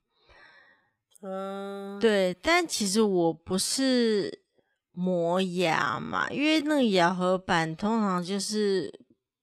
，对。但其实我不是磨牙嘛，因为那个咬合板通常就是